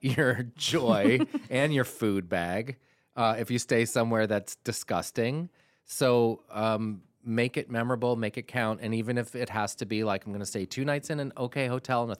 your joy and your food bag uh, if you stay somewhere that's disgusting. So um, make it memorable, make it count. And even if it has to be like, I'm gonna stay two nights in an okay hotel and a